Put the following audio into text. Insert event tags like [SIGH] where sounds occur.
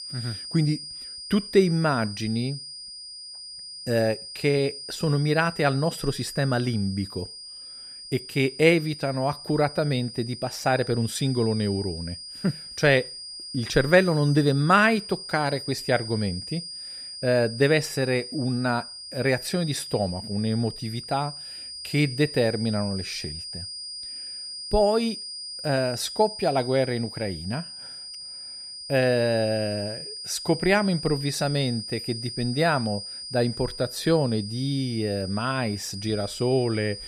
Uh-huh. Quindi Tutte immagini eh, che sono mirate al nostro sistema limbico e che evitano accuratamente di passare per un singolo neurone, [RIDE] cioè il cervello non deve mai toccare questi argomenti, eh, deve essere una reazione di stomaco, un'emotività che determinano le scelte. Poi eh, scoppia la guerra in Ucraina. Eh, scopriamo improvvisamente che dipendiamo da importazione di eh, mais, girasole,